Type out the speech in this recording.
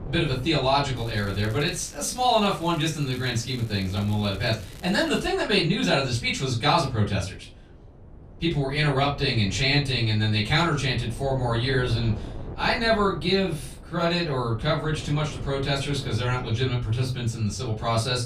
a bit of a theological error there, but it's a small enough one just in the grand scheme of things. I'm going to let it pass. And then the thing that made news out of the speech was Gaza protesters. People were interrupting and chanting, and then they counter chanted four more years. And I never give credit or coverage too much to protesters because they're not legitimate participants in the civil process.